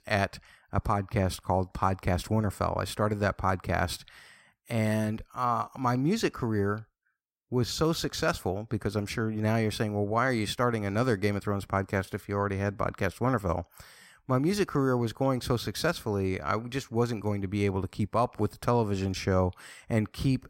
at. A podcast called Podcast Winterfell. I started that podcast and uh, my music career was so successful because I'm sure now you're saying, well, why are you starting another Game of Thrones podcast if you already had Podcast Winterfell? My music career was going so successfully, I just wasn't going to be able to keep up with the television show and keep